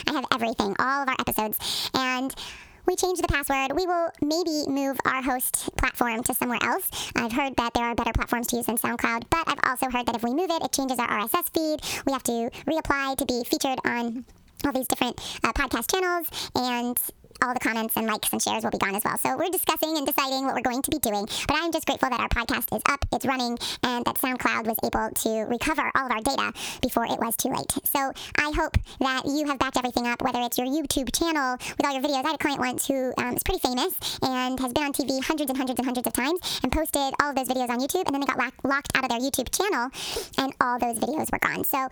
I have everything, all of our episodes. And we change the password. We will maybe move our host platform to somewhere else. I've heard that there are better platforms to use than SoundCloud, but I've also heard that if we move it, it changes our RSS feed. We have to reapply to be featured on all these different uh, podcast channels and. All the comments and likes and shares will be gone as well. So, we're discussing and deciding what we're going to be doing. But I am just grateful that our podcast is up, it's running, and that SoundCloud was able to recover all of our data. Before it was too late. So, I hope that you have backed everything up, whether it's your YouTube channel with all your videos. I had a client once who um, is pretty famous and has been on TV hundreds and hundreds and hundreds of times and posted all of those videos on YouTube, and then they got la- locked out of their YouTube channel. And all those videos were gone. So,